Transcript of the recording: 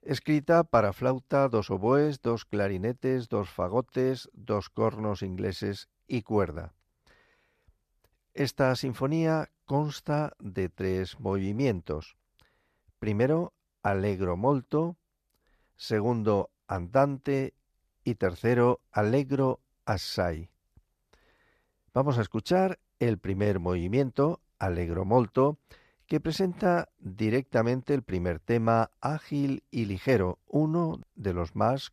escrita para flauta, dos oboes, dos clarinetes, dos fagotes, dos cornos ingleses, y cuerda. Esta sinfonía consta de tres movimientos: primero, Allegro Molto, segundo, Andante y tercero, Allegro Assai. Vamos a escuchar el primer movimiento, Allegro Molto, que presenta directamente el primer tema, Ágil y Ligero, uno de los más